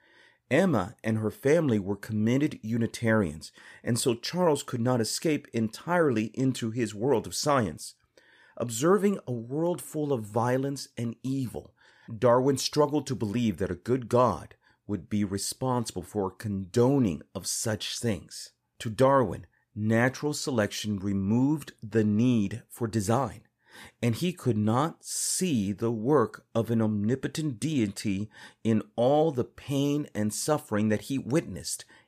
Emma and her family were committed Unitarians, and so Charles could not escape entirely into his world of science. Observing a world full of violence and evil, Darwin struggled to believe that a good God would be responsible for condoning of such things. To Darwin, natural selection removed the need for design. And he could not see the work of an omnipotent deity in all the pain and suffering that he witnessed